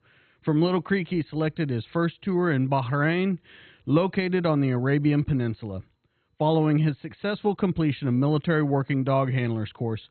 From Little Creek, he selected his first tour in Bahrain, located on the Arabian Peninsula. Following his successful completion of military working dog handlers course,